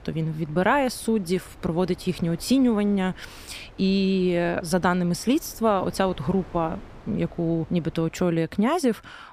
він відбирає суддів, проводить їхнє оцінювання. І за даними слідства, оця от група, яку нібито очолює князів,